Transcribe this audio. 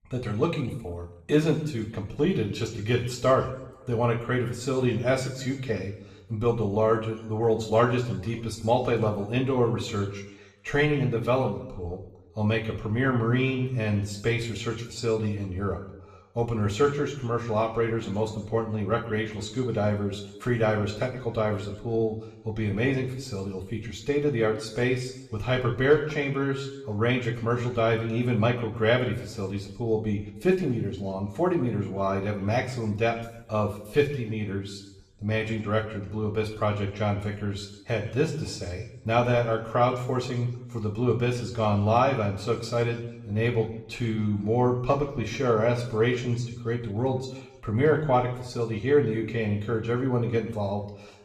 that they're looking for isn't to complete it, it's just to get it started. They want to create a facility in Essex, UK and build the largest, the world's largest and deepest multi-level indoor research training and development pool. I'll make a premier marine and space research facility in Europe. Open researchers, commercial operators, and most importantly, recreational scuba divers, free divers, technical divers. The pool will be an amazing facility. It will feature state of the art space with hyperbaric chambers, a range of commercial diving, even microgravity facilities. The pool will be 50 meters long, 40 meters wide, have a maximum depth of 50 meters. The managing director of the Blue Abyss Project, John Vickers, had this to say Now that our crowd forcing for the Blue Abyss has gone live, I am so excited and able to to more publicly share our aspirations to create the world's premier aquatic facility here in the UK and encourage everyone to get involved